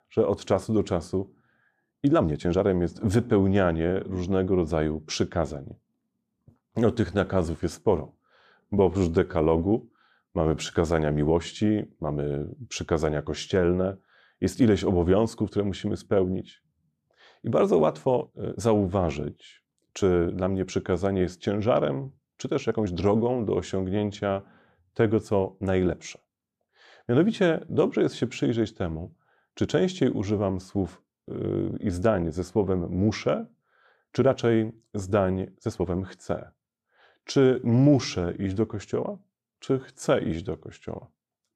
że od czasu do czasu... I dla mnie ciężarem jest wypełnianie różnego rodzaju przykazań. No, tych nakazów jest sporo, bo oprócz dekalogu mamy przykazania miłości, mamy przykazania kościelne, jest ileś obowiązków, które musimy spełnić. I bardzo łatwo zauważyć, czy dla mnie przykazanie jest ciężarem, czy też jakąś drogą do osiągnięcia tego, co najlepsze. Mianowicie, dobrze jest się przyjrzeć temu, czy częściej używam słów i yy, zdań ze słowem muszę, czy raczej zdań ze słowem chcę? Czy muszę iść do kościoła, czy chcę iść do kościoła?